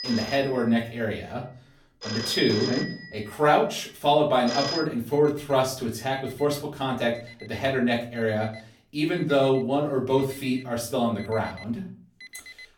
in the head or neck area. Number two, okay. a crouch followed by an upward and forward thrust to attack with forcible contact at the head or neck area, even though one or both feet are still on the ground.